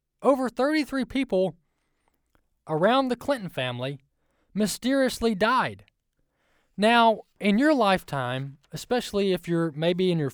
over 33 people around the clinton family mysteriously died now in your lifetime especially if you're maybe in your